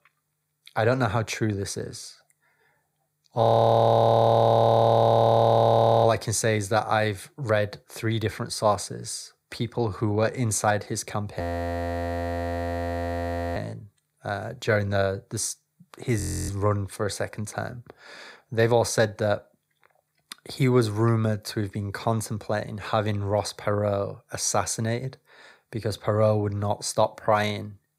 I don't know how true this is. All I can say is that I've read three different sources, people who were inside his campaign uh, during the, the, his run for a second term. They've all said that he was rumored to have been contemplating having Ross Perot assassinated. Because Perot would not stop prying